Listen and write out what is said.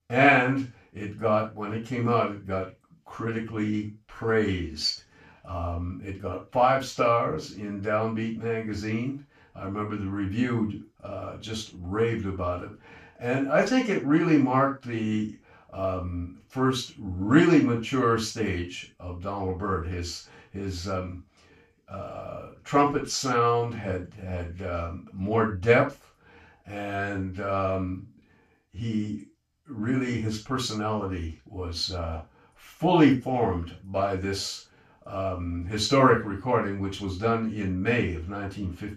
and it got when it came out, it got critically praised. Um, it got five stars in Downbeat magazine. I remember the review uh, just raved about it, and I think it really marked the um, first really mature stage of Donald Byrd. His his um, uh, trumpet sound had had um, more depth, and um, he really, his personality was uh, fully formed by this um, historic recording, which was done in May of